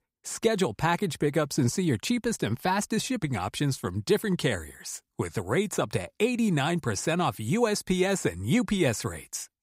Schedule package pickups and see your cheapest and fastest shipping options from different carriers. With rates up to 89% off USPS and UPS rates.